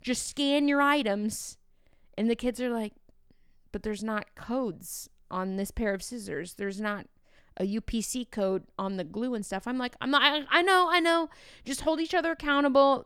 Just scan your items. And the kids are like, but there's not codes on this pair of scissors there's not a UPC code on the glue and stuff i'm like i'm like, i know i know just hold each other accountable